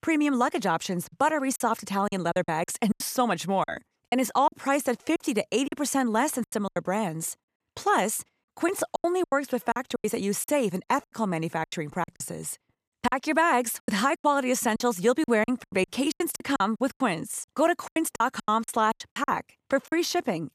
premium luggage options, buttery soft Italian leather bags, and so much more. And is all priced at 50 to 80% less than similar brands. Plus, Quince only works with factories that use safe and ethical manufacturing practices. Pack your bags with high-quality essentials you'll be wearing for vacations to come with Quince. Go to quince.com/pack for free shipping